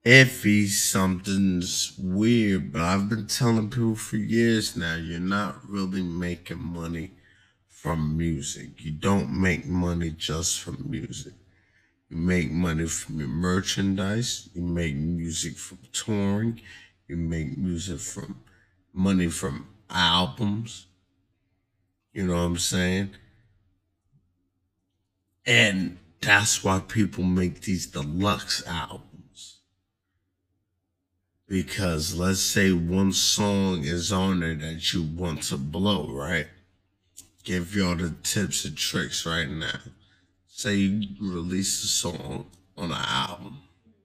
Iffy, something's weird, but I've been telling people for years now you're not really making money from music. You don't make money just from music. You make money from your merchandise. You make music from touring. You make music from money from albums. You know what I'm saying? And that's why people make these deluxe albums. Because let's say one song is on there that you want to blow, right? Give you all the tips and tricks right now. Say you release a song on an album